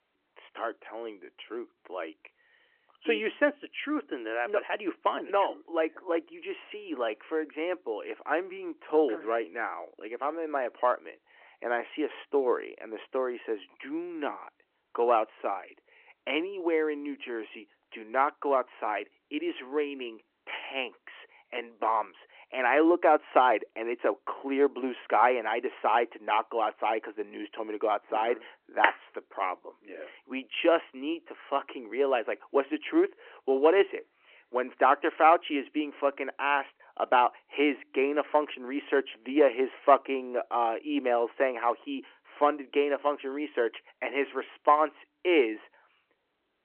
start telling the truth like so you sense the truth in that, no, but how do you find that No, truth? like like you just see, like for example, if I'm being told mm-hmm. right now, like if I'm in my apartment and I see a story and the story says, do not go outside anywhere in New Jersey, do not go outside. It is raining, tanks. And bombs, and I look outside, and it's a clear blue sky, and I decide to not go outside because the news told me to go outside. Mm-hmm. That's the problem. Yeah, we just need to fucking realize, like, what's the truth? Well, what is it? When Dr. Fauci is being fucking asked about his gain of function research via his fucking uh, email, saying how he funded gain of function research, and his response is